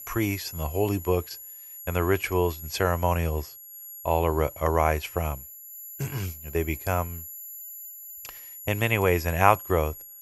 priests and the holy books and the rituals and ceremonials all ar- arise from. they become, in many ways, an outgrowth